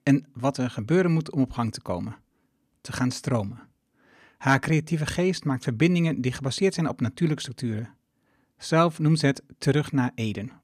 en wat er gebeuren moet om op gang te komen, te gaan stromen. Haar creatieve geest maakt verbindingen die gebaseerd zijn op natuurlijke structuren, zelf noemt ze het terug naar Eden,